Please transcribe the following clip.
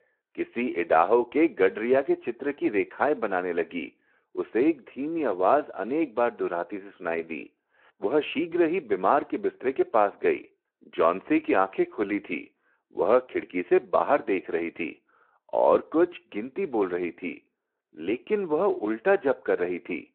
किसी इडाहो के गडरिया के चित्र की रेखाएं बनाने लगी उसे एक धीमी आवाज अनेक बार दुराती से सुनाई दी वह शीघ्र ही बीमार के बिस्तरे के पास गई जॉनसी की आंखें खुली थी वह खिड़की से बाहर देख रही थी और कुछ गिनती बोल रही थी लेकिन वह उल्टा जप कर रही थी